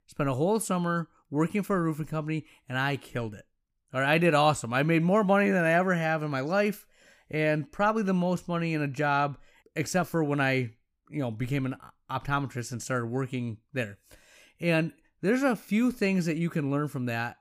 spent a whole summer working for a roofing company and I killed it. Or right, I did awesome. I made more money than I ever have in my life, and probably the most money in a job, except for when I, you know, became an optometrist and started working there. And there's a few things that you can learn from that